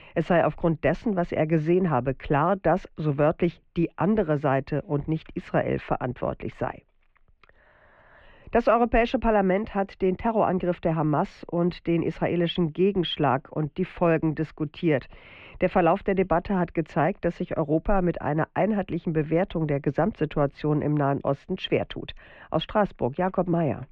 es sei aufgrund dessen, was er gesehen habe, klar, dass, so wörtlich, die andere Seite und nicht Israel verantwortlich sei. Das Europäische Parlament hat den Terrorangriff der Hamas und den israelischen Gegenschlag und die Folgen diskutiert. Der Verlauf der Debatte hat gezeigt, dass sich Europa mit einer einheitlichen Bewertung der Gesamtsituation im Nahen Osten schwer tut. Aus Straßburg, Jakob Mayer.